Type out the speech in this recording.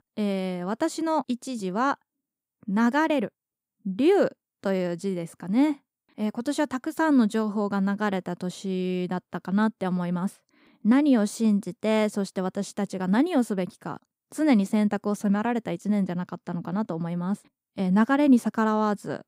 、えー、私の一時は「流れる」流という字ですかね。という字ですかね。今年はたくさんの情報が流れた年だったかなって思います。何を信じてそして私たちが何をすべきか常に選択を迫られた一年じゃなかったのかなと思います。流れに逆らわず